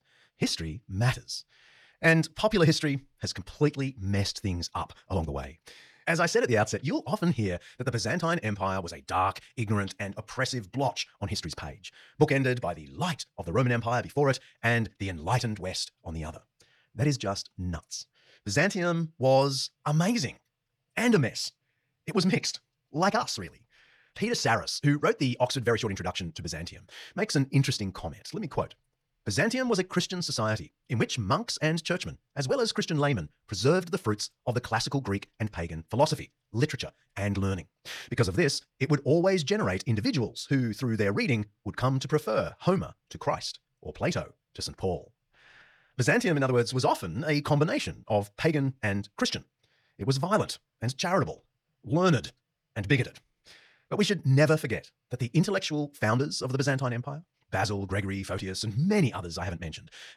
History matters. And popular history has completely messed things up along the way. As I said at the outset, you'll often hear that the Byzantine Empire was a dark, ignorant, and oppressive blotch on history's page book-ended by the light of the Roman Empire before it and the enlightened west on the other that is just nuts byzantium was amazing and a mess it was mixed like us really peter saras who wrote the oxford very short introduction to byzantium makes an interesting comment let me quote byzantium was a christian society in which monks and churchmen, as well as Christian laymen, preserved the fruits of the classical Greek and pagan philosophy, literature, and learning. Because of this, it would always generate individuals who, through their reading, would come to prefer Homer to Christ or Plato to St. Paul. Byzantium, in other words, was often a combination of pagan and Christian. It was violent and charitable, learned and bigoted. But we should never forget that the intellectual founders of the Byzantine Empire Basil, Gregory, Photius, and many others I haven't mentioned